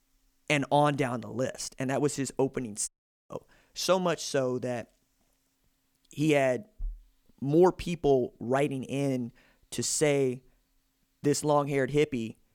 and on down the list. And that was his opening salvo. So much so that he had more people writing in to say, This long haired hippie